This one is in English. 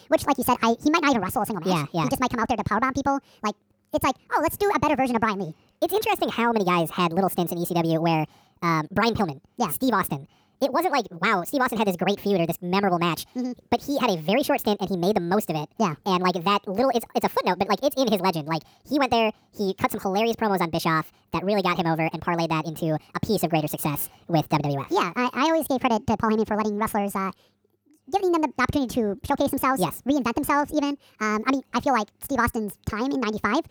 which like you said, I, he might not even wrestle a single match. Yeah, yeah. He just might come out there to powerbomb people like it's like, "Oh, let's do a better version of Brian Lee." It's interesting how many guys had little stints in ECW where um, Brian Pillman, yeah. Steve Austin it wasn't like wow, Steve Austin had this great feud or this memorable match, mm-hmm. but he had a very short stint and he made the most of it. Yeah, and like that little, it's it's a footnote, but like it's in his legend. Like he went there, he cut some hilarious promos on Bischoff that really got him over and parlayed that into a piece of greater success with WWF. Yeah, I I always gave credit to Paul Heyman for letting wrestlers. Uh, giving them the opportunity to showcase themselves yes reinvent themselves even um i mean i feel like steve austin's time in 95